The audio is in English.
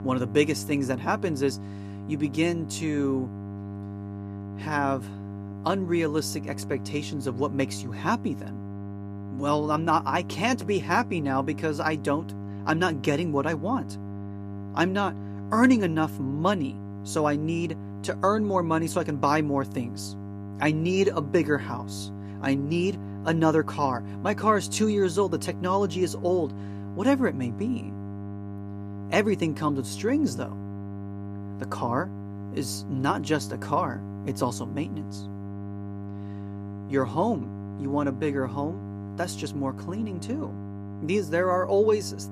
one of the biggest things that happens is you begin to have unrealistic expectations of what makes you happy then. Well, I'm not, I can't be happy now because I don't, I'm not getting what I want. I'm not earning enough money so i need to earn more money so i can buy more things i need a bigger house i need another car my car is 2 years old the technology is old whatever it may be everything comes with strings though the car is not just a car it's also maintenance your home you want a bigger home that's just more cleaning too these there are always